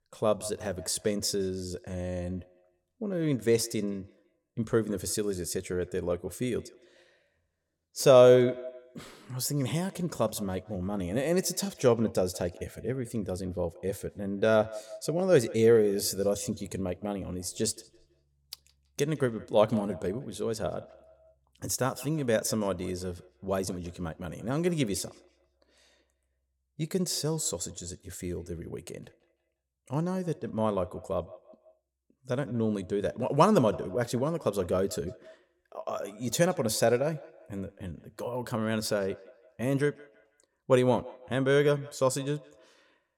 clubs that have expenses and want to invest in improving the facilities, etc. At their local fields, so. I was thinking, how can clubs make more money? And it's a tough job and it does take effort. Everything does involve effort. And uh, so, one of those areas that I think you can make money on is just getting a group of like minded people, which is always hard, and start thinking about some ideas of ways in which you can make money. Now, I'm going to give you some. You can sell sausages at your field every weekend. I know that at my local club, they don't normally do that. One of them I do. Actually, one of the clubs I go to, you turn up on a Saturday. And the, and the guy will come around and say Andrew what do you want hamburger sausages